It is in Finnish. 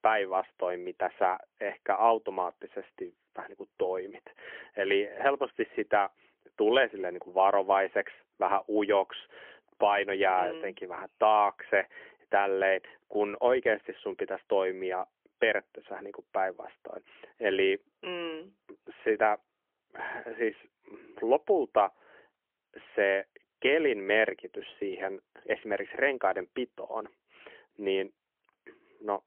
päinvastoin, mitä sä ehkä automaattisesti vähän niin kuin toimit. Eli helposti sitä tulee silleen niin kuin varovaiseksi, vähän ujoks paino jää mm. jotenkin vähän taakse tälleen, kun oikeasti sun pitäisi toimia periaatteessa vähän niin päinvastoin. Eli mm. sitä siis lopulta se kelin merkitys siihen esimerkiksi renkaiden pitoon, niin, no